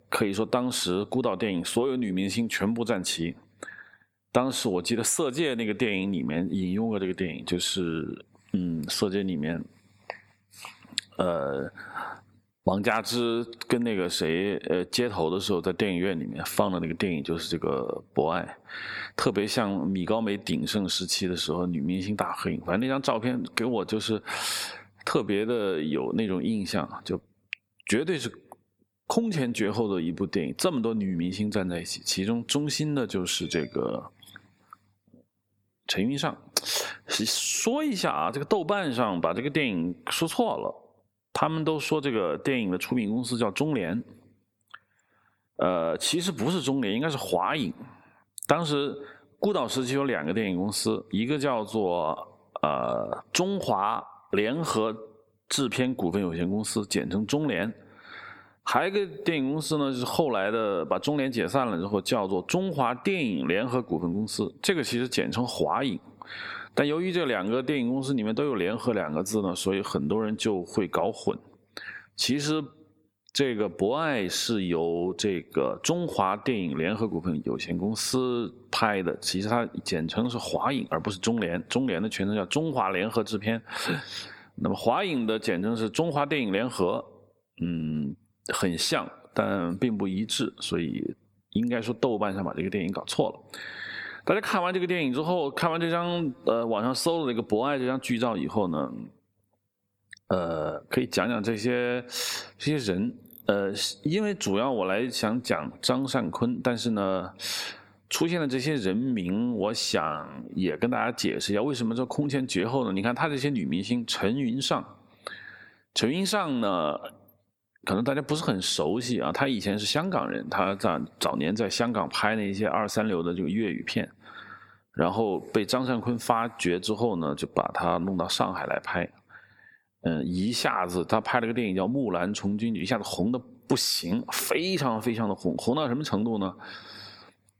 可以说当时孤岛电影所有女明星全部站齐。当时我记得《色戒》那个电影里面引用过这个电影，就是嗯，《色戒》里面。呃，王家之跟那个谁呃接头的时候，在电影院里面放的那个电影就是这个《博爱》，特别像米高梅鼎盛时期的时候女明星大合影。反正那张照片给我就是特别的有那种印象，就绝对是空前绝后的一部电影，这么多女明星站在一起，其中中心的就是这个陈云尚。说一下啊，这个豆瓣上把这个电影说错了。他们都说这个电影的出品公司叫中联，呃，其实不是中联，应该是华影。当时孤岛时期有两个电影公司，一个叫做呃中华联合制片股份有限公司，简称中联；还一个电影公司呢，就是后来的把中联解散了之后，叫做中华电影联合股份公司，这个其实简称华影。但由于这两个电影公司里面都有“联合”两个字呢，所以很多人就会搞混。其实，这个《博爱》是由这个中华电影联合股份有限公司拍的，其实它简称是华影，而不是中联。中联的全称叫中华联合制片，那么华影的简称是中华电影联合，嗯，很像，但并不一致，所以应该说豆瓣上把这个电影搞错了。大家看完这个电影之后，看完这张呃网上搜了这个《博爱》这张剧照以后呢，呃，可以讲讲这些这些人，呃，因为主要我来想讲张善坤，但是呢，出现的这些人名，我想也跟大家解释一下为什么说空前绝后呢？你看他这些女明星陈上，陈云尚。陈云尚呢，可能大家不是很熟悉啊，他以前是香港人，他在早年在香港拍那些二三流的这个粤语片。然后被张善坤发掘之后呢，就把他弄到上海来拍，嗯，一下子他拍了个电影叫《木兰从军》，一下子红的不行，非常非常的红，红到什么程度呢？